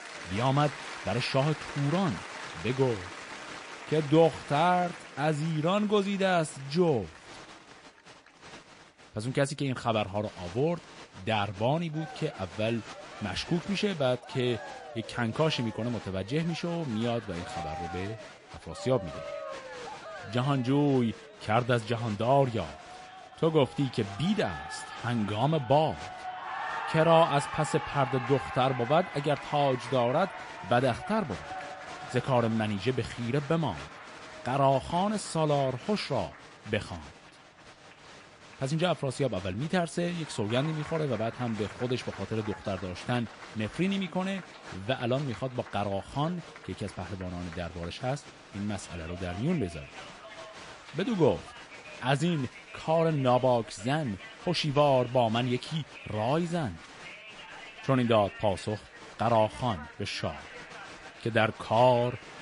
بیامد برای شاه توران بگفت که دخترت از ایران گزیده است جفت پس اون کسی که این خبرها رو آورد دربانی بود که اول مشکوک میشه بعد که یک کنکاشی میکنه متوجه میشه و میاد و این خبر رو به افراسیاب میده جهانجوی کرد از جهاندار یاد تو گفتی که بیده است هنگام باد کرا از پس پرد دختر بود اگر تاج دارد بدختر بود کار منیجه به خیره بماند قراخان سالار هوش را بخاند پس اینجا افراسیاب اول میترسه یک سوگندی میخوره و بعد هم به خودش به خاطر دختر داشتن نفرینی میکنه و الان میخواد با قراخان که یکی از پهلوانان دربارش هست این مسئله رو در میون بذاره. بدو گفت از این کار ناباکزن، زن خوشیوار با من یکی رای زن چون این داد پاسخ قراخان به شاه که در کار